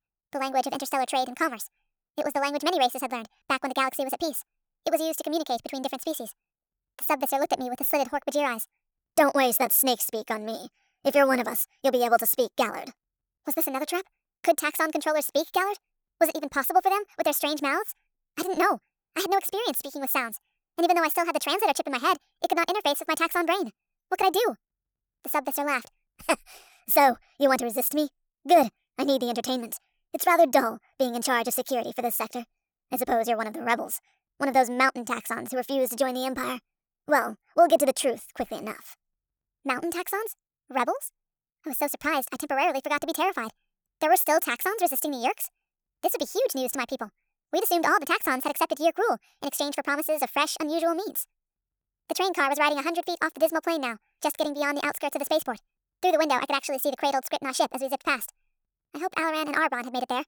the language of interstellar trade and commerce. It was the language many races had learned back when the galaxy was at peace. It was used to communicate between different species. The subvisor looked at me with the slitted hork-bajir eyes. Don't waste that snake speak on me. If you're one of us, you'll be able to speak Gallard. Was this another trap? Could taxon controllers speak Gallard? Was it even possible for them, with their strange mouths? I didn't know. I had no experience speaking with sounds. And even though I still had the translator chip in my head, it could not interface with my taxon brain. What could I do? The subvisor laughed. so, you want to resist me? Good, I need the entertainment. It's rather dull, being in charge of security for this sector. I suppose you're one of the rebels. One of those mountain taxons who refuse to join the Empire. Well, we'll get to the truth quickly enough. Mountain taxons? Rebels? I was so surprised I temporarily forgot to be terrified. There were still taxons resisting the yurks? This would be huge news to my people. We'd assumed all the taxons had accepted yurk rule in exchange for promises of fresh, unusual means. The train car was riding a hundred feet off the dismal plain now, just getting beyond the outskirts of the spaceport. Through the window I could actually see the cradled Skritna ship as we zipped past. I hoped Alaran and Arbron had made it there.